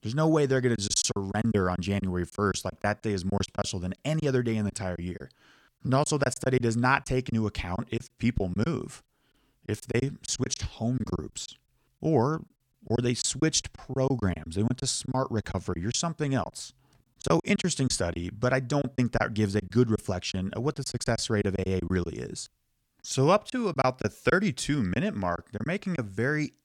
no way they're going to just surrender on january 1st like that day is more special than any other day in the entire year and also that study does not take into account if people move if they switched home groups or or they switched programs they went to smart recovery or something else so interesting study but i don't think that gives a good reflection of what the success rate of aa really is so, up to about the 32 minute mark, they're making a very